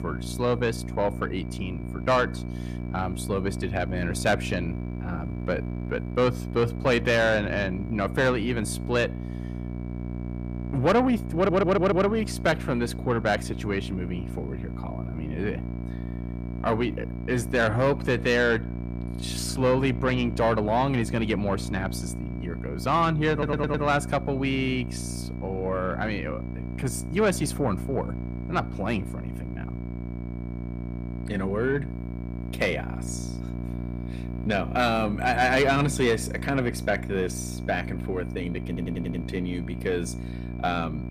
Slovis, 12 for 18 for Dart. Um, Slovis did have an interception, um, but but both both played there, and, and you know, fairly even split. What do we what do we expect from this quarterback situation moving forward? Here, Colin. I mean, is it, are we? Is there hope that they're slowly bringing Dart along, and he's going to get more snaps as the year goes on? Here, the last couple of weeks, or I mean, because USC's four and four, they're not playing for anything now. In a word, chaos no um, I, I honestly i kind of expect this back and forth thing to continue because